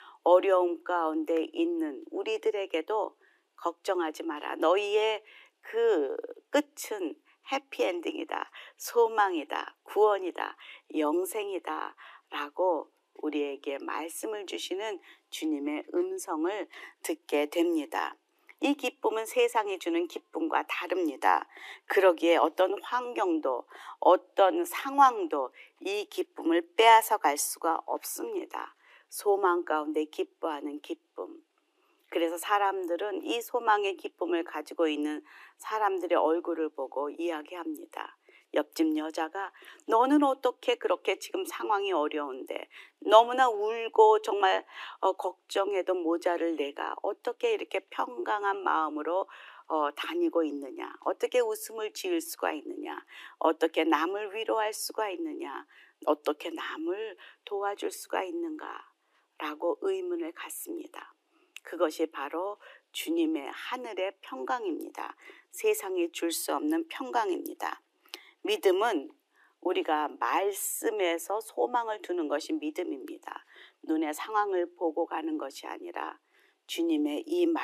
어려움 가운데 있는 우리들에게도 걱정하지 마라. 너희의 그 끝은 해피 엔딩이다.소망이다.구원이다.영생이다.라고 우리에게 말씀을 주시는 주님의 음성을 듣게 됩니다.이 기쁨은 세상이 주는 기쁨과 다릅니다.그러기에 어떤 환경도 어떤 상황도 이 기쁨을 빼앗아 갈 수가 없습니다.소망 가운데 기뻐하는 기쁨. 그래서 사람들은 이 소망의 기쁨을 가지고 있는 사람들의 얼굴을 보고 이야기합니다. 옆집 여자가 너는 어떻게 그렇게 지금 상황이 어려운데 너무나 울고 정말 걱정해도 모자를 내가 어떻게 이렇게 평강한 마음으로 다니고 있느냐 어떻게 웃음을 지을 수가 있느냐 어떻게 남을 위로할 수가 있느냐 어떻게 남을 도와줄 수가 있는가 라고 의문을 갖습니다. 그것이 바로 주님의 하늘의 평강입니다. 세상이 줄수 없는 평강입니다. 믿음은 우리가 말씀에서 소망을 두는 것이 믿음입니다. 눈에 상황을 보고 가는 것이 아니라 주님의 이